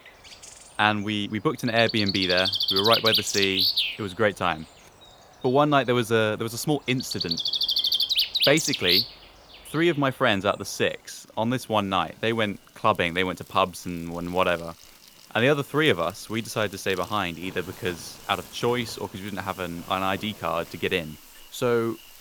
And we, we booked an Airbnb there. We were right by the sea. It was a great time. But one night, there was, a, there was a small incident. Basically, three of my friends out of the six, on this one night, they went clubbing. They went to pubs and whatever. And the other three of us, we decided to stay behind, either because out of choice or because we didn't have an, an ID card to get in. So